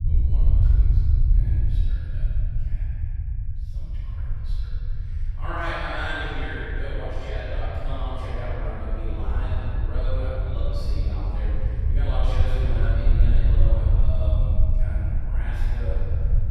over one of my tweets. I'm just stirring it up. God, so much crap to stir. All right. I'm out of here. Go to watchchad.com. Check out where I'm going to be live on the road. I would love to see you out there. We got a lot of shows coming up. Indiana, Illinois, um, God, Nebraska.